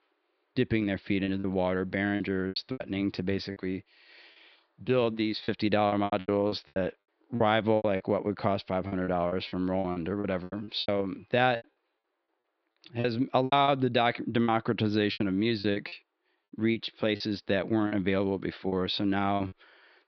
dipping their feet into the water, Behringer's threatening to basically build these $50 modules that rival like what would cost $500 from Roland or whatever. So that has allowed the democratization of music reach places that weren't available before. So now